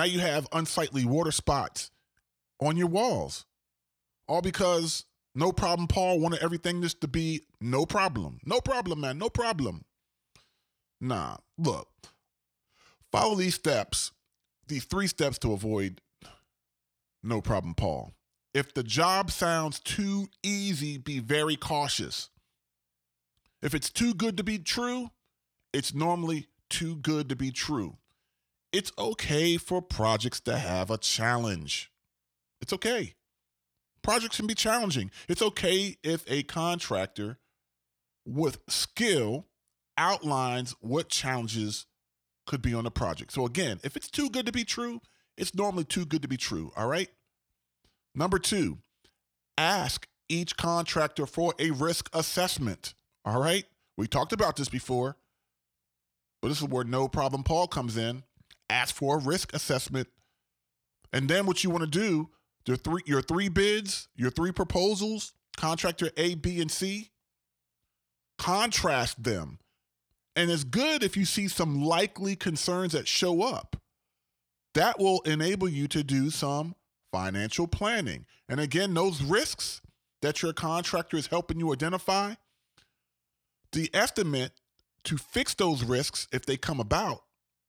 you have unsightly water spots on your walls, all because. No problem, Paul wanted everything just to be no problem. No problem, man. No problem. Nah, look. Follow these steps, these three steps to avoid no problem, Paul. If the job sounds too easy, be very cautious. If it's too good to be true, it's normally too good to be true. It's okay for projects to have a challenge. It's okay. Projects can be challenging. It's okay if a contractor with skill outlines what challenges could be on the project. So, again, if it's too good to be true, it's normally too good to be true. All right. Number two, ask each contractor for a risk assessment. All right. We talked about this before, but this is where No Problem Paul comes in. Ask for a risk assessment. And then what you want to do. Your three, your three bids, your three proposals, contractor A, B, and C, contrast them, and it's good if you see some likely concerns that show up. That will enable you to do some financial planning. And again, those risks that your contractor is helping you identify, the estimate to fix those risks if they come about,